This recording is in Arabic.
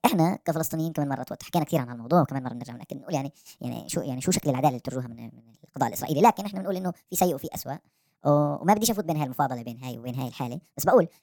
احنا كفلسطينيين كمان مره توضح حكينا كثير عن هالموضوع وكمان مره بنرجع بناكد نقول يعني يعني شو يعني شو شكل العداله اللي بترجوها من القضاء الاسرائيلي لكن احنا بنقول انه في سيء وفي أسوأ وما بديش افوت بين هاي المفاضله بين هاي وبين هاي الحاله بس بقول